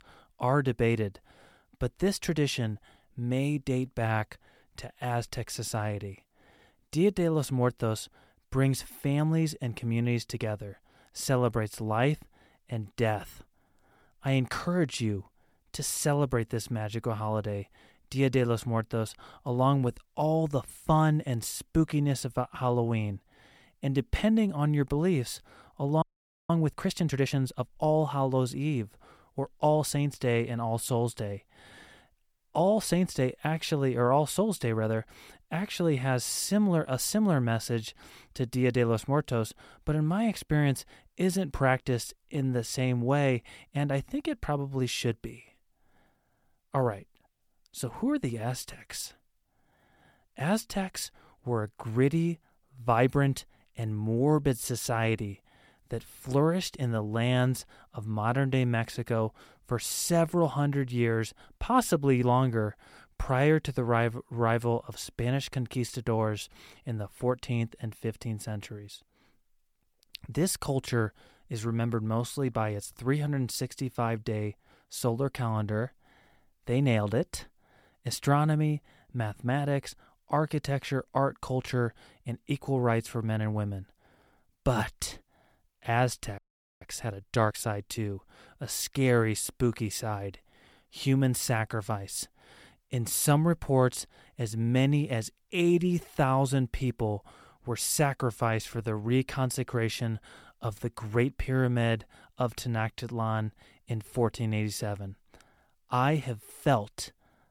are debated, but this tradition may date back to Aztec society. Dia de los Muertos brings families and communities together, celebrates life and death. I encourage you to celebrate this magical holiday, Dia de los Muertos, along with all the fun and spookiness of Halloween, and depending on your beliefs, along with Christian traditions of All Hallows' Eve or all saints day and all souls day all saints day actually or all souls day rather actually has similar a similar message to dia de los muertos but in my experience isn't practiced in the same way and i think it probably should be all right so who are the aztecs aztecs were a gritty vibrant and morbid society that flourished in the lands of modern-day Mexico for several hundred years, possibly longer, prior to the arrival of Spanish conquistadors in the 14th and 15th centuries. This culture is remembered mostly by its 365-day solar calendar. They nailed it: astronomy, mathematics, architecture, art, culture, and equal rights for men and women. But Aztecs had a dark side, too-a scary, spooky side-human sacrifice; in some reports as many as eighty thousand people were sacrificed for the reconsecration of the great pyramid of Tenochtitlan in fourteen eighty seven. I have felt